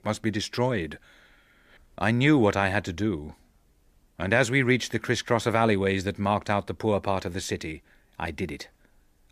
must be destroyed. I knew what I had to do. And as we reached the crisscross of alleyways that marked out the poor part of the city, I did it.